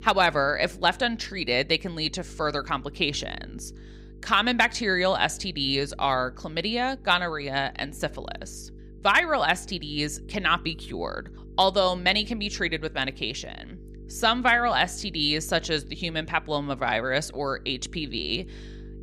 However, if left untreated, they can lead to further complications. Common bacterial STDs are chlamydia, gonorrhea, and syphilis. Viral STDs cannot be cured, although many can be treated with medication. Some viral STDs, such as the human papillomavirus or HPV,